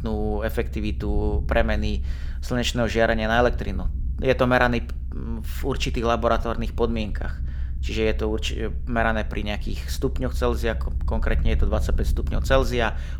efektivitu premeny slnečného žiarenia na elektrínu. Je to merané v určitých laboratórnych podmienkach čiže je to určite merané pri nejakých stupňoch Celzia, konkrétne je to 25 stupňov Celzia,